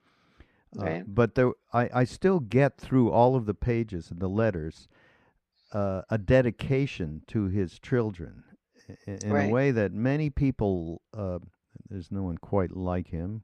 uh, right. But there, I, I still get through all of the pages and the letters uh, a dedication to his children in, in right. a way that many people, uh, there's no one quite like him,